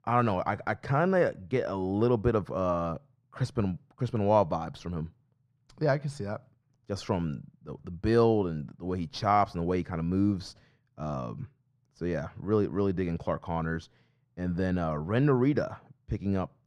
I don't know. I, I kind of get a little bit of uh Crispin, Crispin Wall vibes from him. Yeah, I can see that. Just from the, the build and the way he chops and the way he kind of moves. Um, so, yeah, really, really digging Clark Connors. And then uh, Renderita picking up